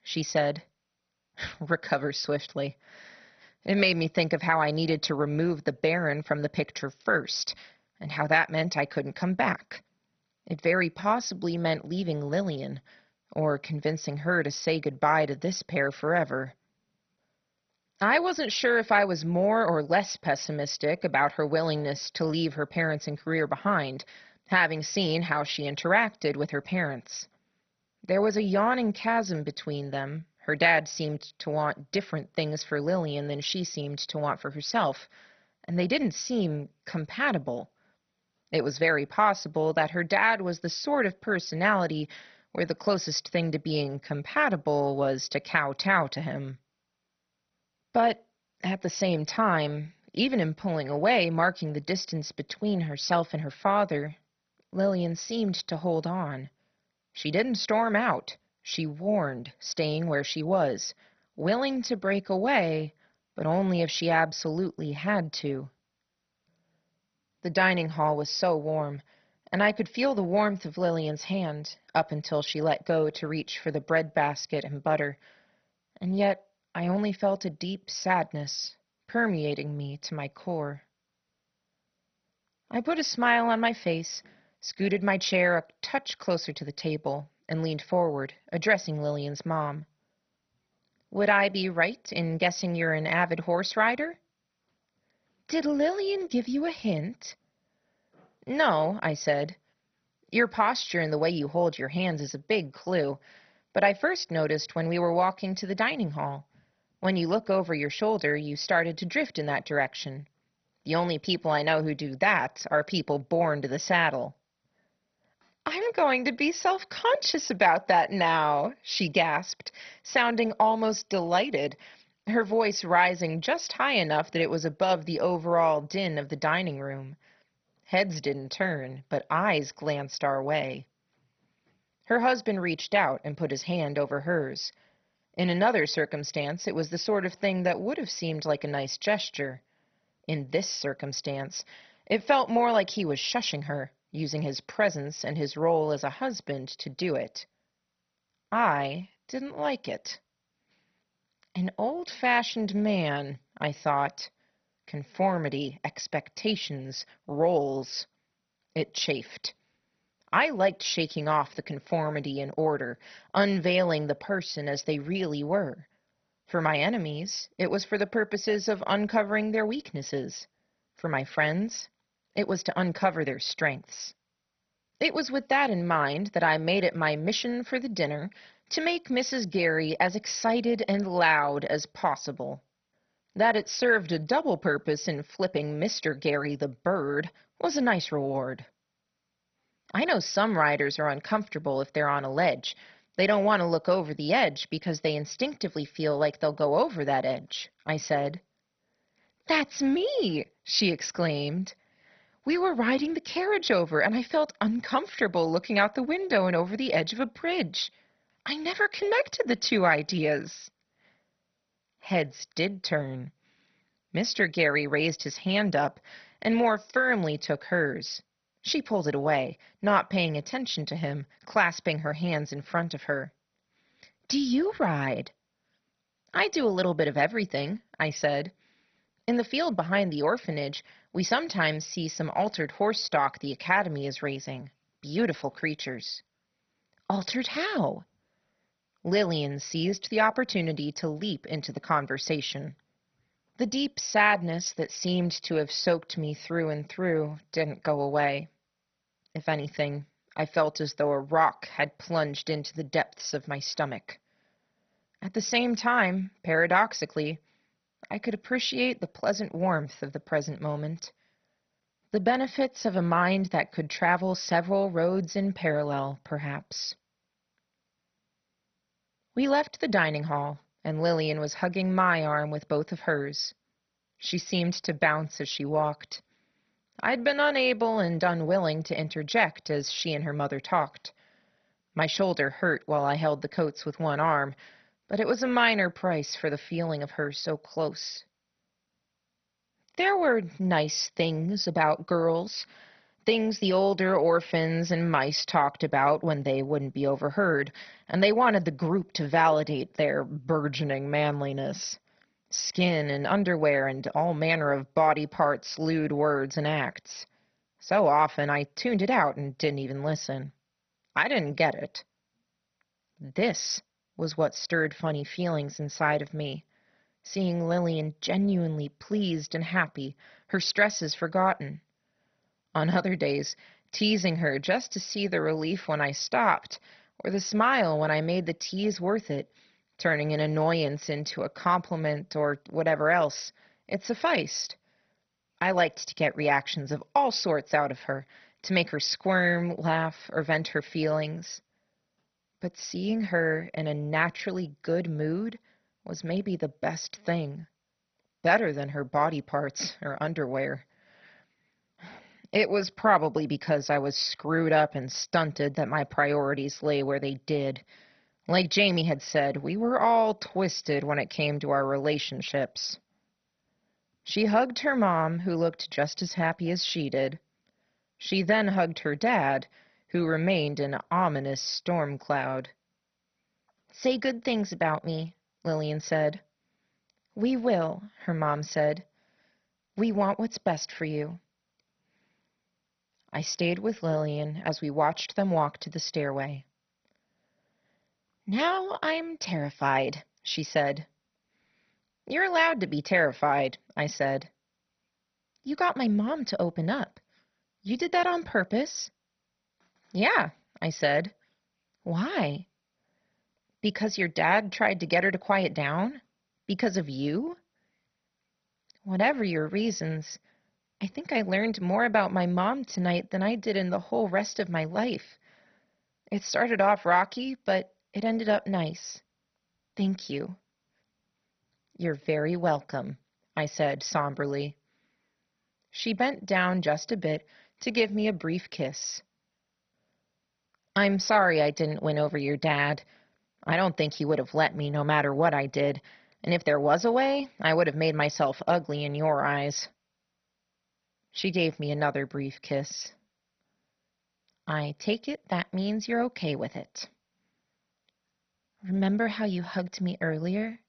she said. recover swiftly. It made me think of how I needed to remove the Baron from the picture first, and how that meant I couldn't come back. It very possibly meant leaving Lillian, or convincing her to say goodbye to this pair forever. I wasn't sure if I was more or less pessimistic about her willingness to leave her parents and career behind. Having seen how she interacted with her parents, there was a yawning chasm between them. Her dad seemed to want different things for Lillian than she seemed to want for herself, and they didn't seem compatible. It was very possible that her dad was the sort of personality where the closest thing to being compatible was to kowtow to him. But at the same time, even in pulling away, marking the distance between herself and her father, Lillian seemed to hold on. She didn't storm out; she warned, staying where she was, willing to break away but only if she absolutely had to. The dining hall was so warm, and I could feel the warmth of Lillian's hand up until she let go to reach for the bread basket and butter, and yet I only felt a deep sadness permeating me to my core. I put a smile on my face, Scooted my chair a touch closer to the table and leaned forward, addressing Lillian's mom. Would I be right in guessing you're an avid horse rider? Did Lillian give you a hint? No, I said. Your posture and the way you hold your hands is a big clue, but I first noticed when we were walking to the dining hall. When you look over your shoulder, you started to drift in that direction. The only people I know who do that are people born to the saddle. I'm going to be self conscious about that now, she gasped, sounding almost delighted, her voice rising just high enough that it was above the overall din of the dining room. Heads didn't turn, but eyes glanced our way. Her husband reached out and put his hand over hers. In another circumstance, it was the sort of thing that would have seemed like a nice gesture. In this circumstance, it felt more like he was shushing her. Using his presence and his role as a husband to do it. I didn't like it. An old fashioned man, I thought. Conformity, expectations, roles. It chafed. I liked shaking off the conformity and order, unveiling the person as they really were. For my enemies, it was for the purposes of uncovering their weaknesses. For my friends, it was to uncover their strengths. It was with that in mind that I made it my mission for the dinner to make Mrs. Gary as excited and loud as possible. That it served a double purpose in flipping Mr. Gary the bird was a nice reward. I know some riders are uncomfortable if they're on a ledge. They don't want to look over the edge because they instinctively feel like they'll go over that edge, I said. That's me, she exclaimed. We were riding the carriage over, and I felt uncomfortable looking out the window and over the edge of a bridge. I never connected the two ideas. Heads did turn. Mr. Gary raised his hand up and more firmly took hers. She pulled it away, not paying attention to him, clasping her hands in front of her. Do you ride? I do a little bit of everything, I said. In the field behind the orphanage, we sometimes see some altered horse stock the Academy is raising, beautiful creatures. Altered how? Lillian seized the opportunity to leap into the conversation. The deep sadness that seemed to have soaked me through and through didn't go away. If anything, I felt as though a rock had plunged into the depths of my stomach. At the same time, paradoxically, I could appreciate the pleasant warmth of the present moment. The benefits of a mind that could travel several roads in parallel, perhaps. We left the dining hall, and Lillian was hugging my arm with both of hers. She seemed to bounce as she walked. I'd been unable and unwilling to interject as she and her mother talked. My shoulder hurt while I held the coats with one arm. But it was a minor price for the feeling of her so close. There were nice things about girls things the older orphans and mice talked about when they wouldn't be overheard, and they wanted the group to validate their burgeoning manliness skin and underwear and all manner of body parts, lewd words and acts. So often I tuned it out and didn't even listen. I didn't get it. This. Was what stirred funny feelings inside of me, seeing Lillian genuinely pleased and happy, her stresses forgotten. On other days, teasing her just to see the relief when I stopped, or the smile when I made the tease worth it, turning an annoyance into a compliment or whatever else, it sufficed. I liked to get reactions of all sorts out of her to make her squirm, laugh, or vent her feelings. But seeing her in a naturally good mood was maybe the best thing, better than her body parts or underwear. It was probably because I was screwed up and stunted that my priorities lay where they did. Like Jamie had said, we were all twisted when it came to our relationships. She hugged her mom, who looked just as happy as she did. She then hugged her dad. Who remained an ominous storm cloud? Say good things about me, Lillian said. We will, her mom said. We want what's best for you. I stayed with Lillian as we watched them walk to the stairway. Now I'm terrified, she said. You're allowed to be terrified, I said. You got my mom to open up, you did that on purpose. Yeah, I said. Why? Because your dad tried to get her to quiet down? Because of you? Whatever your reasons, I think I learned more about my mom tonight than I did in the whole rest of my life. It started off rocky, but it ended up nice. Thank you. You're very welcome, I said somberly. She bent down just a bit to give me a brief kiss. I'm sorry I didn't win over your dad. I don't think he would have let me no matter what I did, and if there was a way, I would have made myself ugly in your eyes. She gave me another brief kiss. I take it that means you're okay with it. Remember how you hugged me earlier?